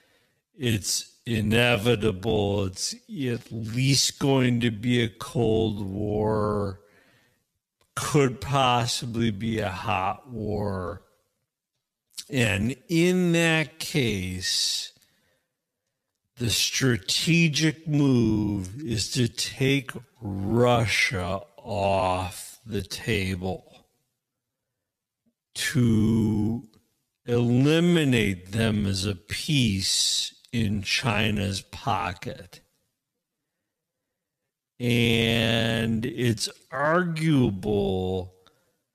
It's inevitable. It's at least going to be a cold war, could possibly be a hot war. And in that case, the strategic move is to take Russia off the table, to eliminate them as a piece in China's pocket. And it's arguable.